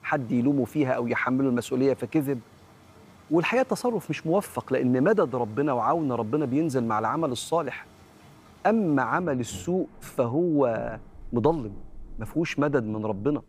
حد يلومه فيها أو يحمله المسؤولية فكذب والحقيقة تصرف مش موفق لأن مدد ربنا وعون ربنا بينزل مع العمل الصالح أما عمل السوء فهو مضلم مفهوش مدد من ربنا